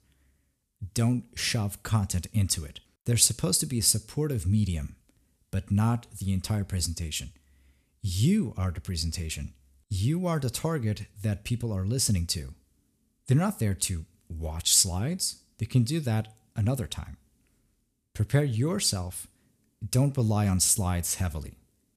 Don't shove content into it. They're supposed to be a supportive medium, but not the entire presentation. You are the presentation. You are the target that people are listening to. They're not there to watch slides. They can do that another time. Prepare yourself. Don't rely on slides heavily,